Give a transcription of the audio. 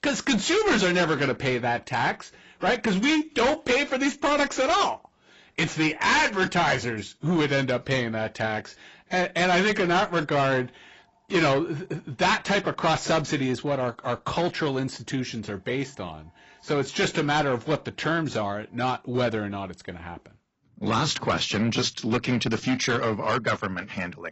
consumers are never going to pay that tax, right? Because we don't pay for these products at all. It's the advertisers who would end up paying that tax. And, and I think in that regard, you know, th- that type of cross subsidy is what our, our cultural institutions are based on. So it's just a matter of what the terms are, not whether or not it's going to happen. Last question, just looking to the future of our government